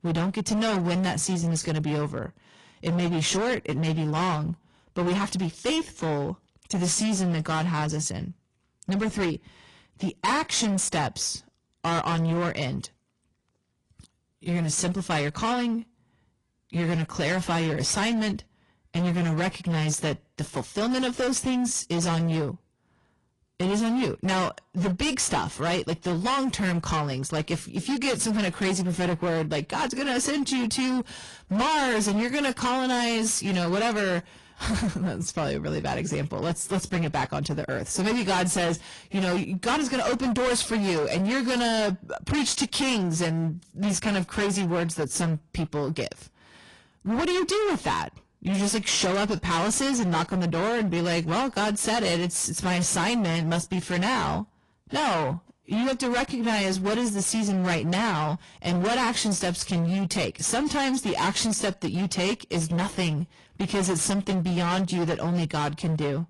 we don't get to know when that season is going to be over it may be short it may be long but we have to be faithful to the season that god has us in number three the action steps are on your end. You're going to simplify your calling, you're going to clarify your assignment, and you're going to recognize that the fulfillment of those things is on you. It is on you. Now, the big stuff, right? Like the long-term callings, like if if you get some kind of crazy prophetic word like God's going to send you to Mars and you're going to colonize, you know, whatever, That's probably a really bad example. Let's let's bring it back onto the earth. So maybe God says, you know, God is going to open doors for you, and you're going to preach to kings and these kind of crazy words that some people give. Well, what do you do with that? You just like show up at palaces and knock on the door and be like, "Well, God said it. It's it's my assignment. It must be for now." No. You have to recognize what is the season right now and what action steps can you take. Sometimes the action step that you take is nothing because it's something beyond you that only God can do.